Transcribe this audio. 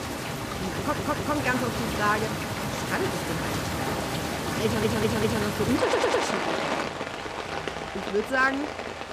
Dann kommt ganz oft die Frage, ja, schadet es denn meinen Kindern nicht, wenn, wenn Eltern das so unterschiedlich machen? Ich würde sagen,